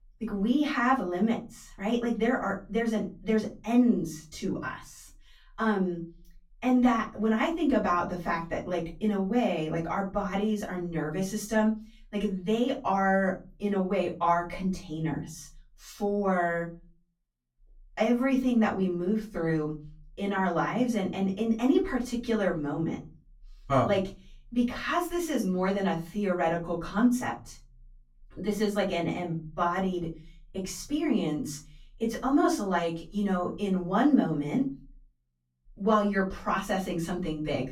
like we have limits, right? Like there are there's an there's ends to us. Um and that when i think about the fact that like in a way like our bodies our nervous system like they are in a way our containers for everything that we move through in our lives and and in any particular moment wow. like because this is more than a theoretical concept this is like an embodied experience it's almost like you know in one moment while you're processing something big,